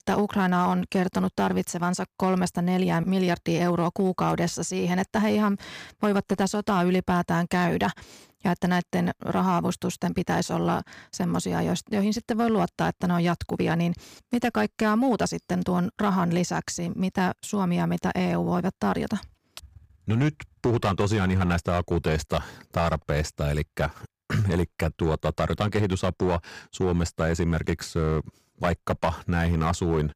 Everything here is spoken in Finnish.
Ukraina on kertonut tarvitsevansa kolmesta neljään miljardia euroa kuukaudessa siihen, että he ihan voivat tätä sotaa ylipäätään käydä. Ja että näiden rahaavustusten pitäisi olla semmoisia, joihin sitten voi luottaa, että ne on jatkuvia. Niin mitä kaikkea muuta sitten tuon rahan lisäksi, mitä Suomi ja mitä EU voivat tarjota? No nyt puhutaan tosiaan ihan näistä akuuteista tarpeista, eli Eli tuota, tarjotaan kehitysapua Suomesta esimerkiksi vaikkapa näihin